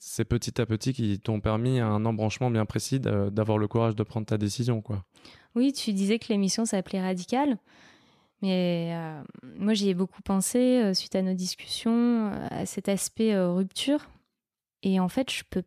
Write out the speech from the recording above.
ces petits à petits qui t'ont permis un embranchement bien précis d'avoir le courage de prendre ta décision. quoi. Oui, tu disais que l'émission s'appelait Radical, mais euh, moi j'y ai beaucoup pensé euh, suite à nos discussions, à cet aspect euh, rupture. Et en fait, je peux